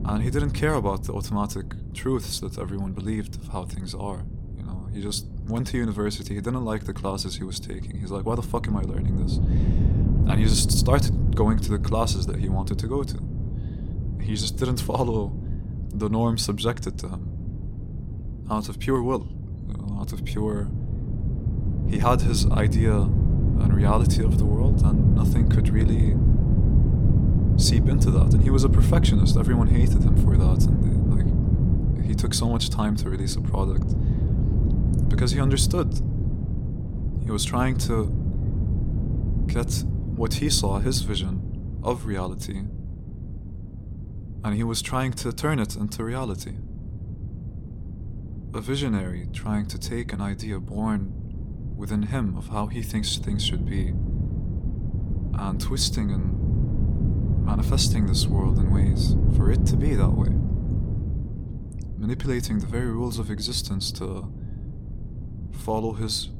and he didn't care about the automatic truths that everyone believed of how things are. You know, he just went to university. He didn't like the classes he was taking. He's like, why the fuck am I learning this? And he just started going to the classes that he wanted to go to. He just didn't follow the norms subjected to him. Out of pure will, you know, out of pure, he had his idea and reality of the world, and nothing could really seep into that and he was a perfectionist everyone hated him for that and like he took so much time to release a product because he understood he was trying to get what he saw his vision of reality and he was trying to turn it into reality a visionary trying to take an idea born within him of how he thinks things should be and twisting and Manifesting this world in ways for it to be that way. Manipulating the very rules of existence to follow his